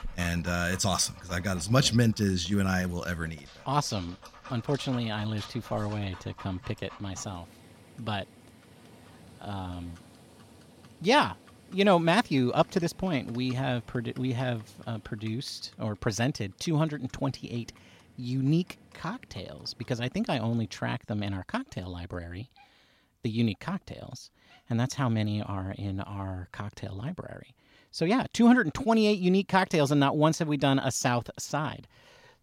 And uh, it's awesome because I got as much mint as you and I will ever need. Ben. Awesome. Unfortunately, I live too far away to come pick it myself. But um, yeah, you know, Matthew, up to this point, we have, produ- we have uh, produced or presented 228 unique cocktails because I think I only track them in our cocktail library, the unique cocktails. And that's how many are in our cocktail library. So yeah, 228 unique cocktails, and not once have we done a South Side.